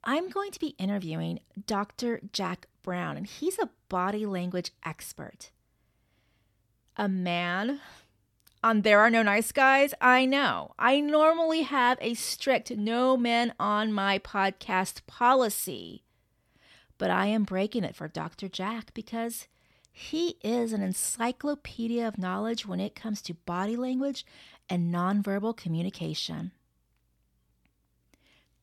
I'm going to be interviewing Dr. Jack Brown, and he's a body language expert. A man on There Are No Nice Guys? I know. I normally have a strict no men on my podcast policy, but I am breaking it for Dr. Jack because. He is an encyclopedia of knowledge when it comes to body language and nonverbal communication.